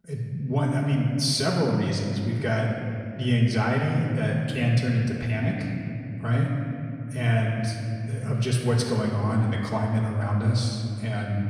it, one. i mean several reasons we've got the anxiety that can turn into panic right and of just what's going on in the climate around us and